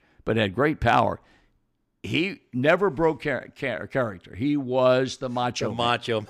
but had great power. He never broke character. He was the macho The man. macho